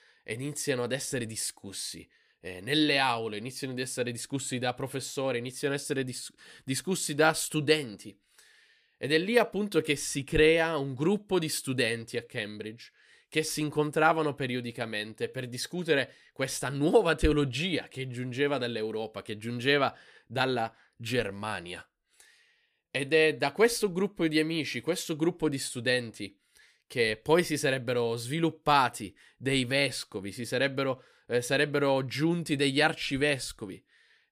e iniziano ad essere discussi eh, nelle aule, iniziano ad essere discussi da professori, iniziano ad essere dis- discussi da studenti. Ed è lì, appunto, che si crea un gruppo di studenti a Cambridge che si incontravano periodicamente per discutere questa nuova teologia che giungeva dall'Europa, che giungeva dalla Germania. Ed è da questo gruppo di amici, questo gruppo di studenti, che poi si sarebbero sviluppati dei vescovi, si sarebbero, eh, sarebbero giunti degli arcivescovi.